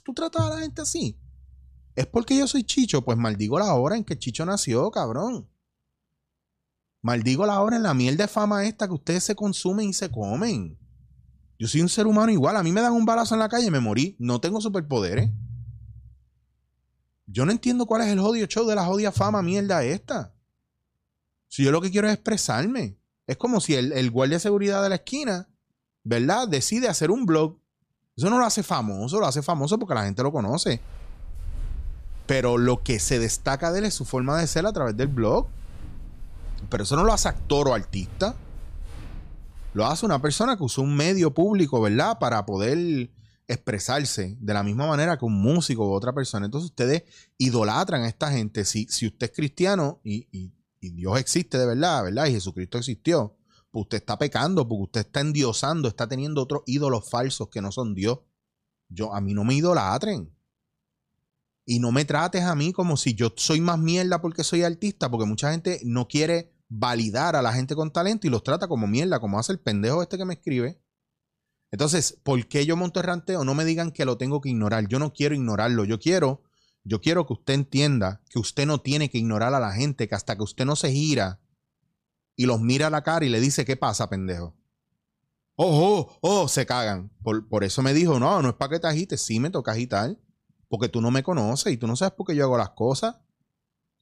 tú tratas a la gente así. Es porque yo soy Chicho. Pues maldigo la hora en que Chicho nació, cabrón. Maldigo la hora en la mierda de fama esta que ustedes se consumen y se comen. Yo soy un ser humano igual. A mí me dan un balazo en la calle y me morí. No tengo superpoderes. Yo no entiendo cuál es el odio show de la odia fama, mierda esta. Si yo lo que quiero es expresarme. Es como si el, el guardia de seguridad de la esquina, ¿verdad?, decide hacer un blog. Eso no lo hace famoso, lo hace famoso porque la gente lo conoce. Pero lo que se destaca de él es su forma de ser a través del blog. Pero eso no lo hace actor o artista. Lo hace una persona que usa un medio público, ¿verdad?, para poder expresarse de la misma manera que un músico u otra persona. Entonces ustedes idolatran a esta gente. Si, si usted es cristiano y. y y Dios existe de verdad, ¿verdad? Y Jesucristo existió. Pues usted está pecando porque usted está endiosando, está teniendo otros ídolos falsos que no son Dios. Yo a mí no me idolatren. Y no me trates a mí como si yo soy más mierda porque soy artista, porque mucha gente no quiere validar a la gente con talento y los trata como mierda, como hace el pendejo este que me escribe. Entonces, ¿por qué yo monto o No me digan que lo tengo que ignorar. Yo no quiero ignorarlo, yo quiero... Yo quiero que usted entienda que usted no tiene que ignorar a la gente, que hasta que usted no se gira y los mira a la cara y le dice, ¿qué pasa, pendejo? ¡Oh, oh, oh! Se cagan. Por, por eso me dijo, no, no es para que te agites. Sí me toca agitar, porque tú no me conoces y tú no sabes por qué yo hago las cosas.